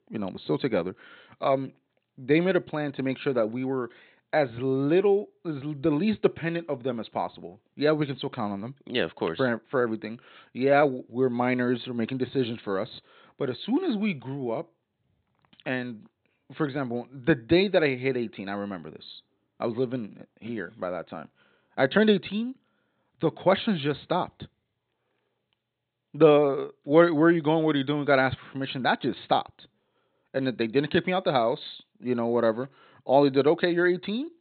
you know, still so together. Um, they made a plan to make sure that we were as little as the least dependent of them as possible. Yeah, we can still count on them. Yeah, of course, for, for everything. Yeah, we're minors; they are making decisions for us. But as soon as we grew up. And for example, the day that I hit 18, I remember this. I was living here by that time. I turned 18, the questions just stopped. The, where, where are you going? What are you doing? Got to ask for permission. That just stopped. And they didn't kick me out the house, you know, whatever. All they did, okay, you're 18.